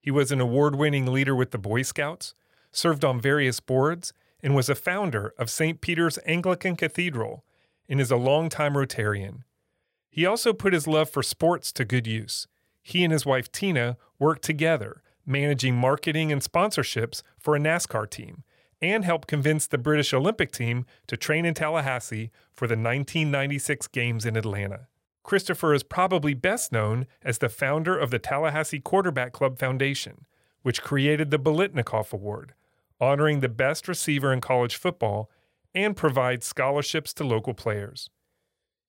He was an award-winning leader with the Boy Scouts, served on various boards, and was a founder of St. Peter's Anglican Cathedral and is a longtime Rotarian. He also put his love for sports to good use. He and his wife Tina worked together managing marketing and sponsorships for a NASCAR team and helped convince the British Olympic team to train in Tallahassee for the 1996 games in Atlanta. Christopher is probably best known as the founder of the Tallahassee Quarterback Club Foundation, which created the Belitnikoff Award, honoring the best receiver in college football and provides scholarships to local players.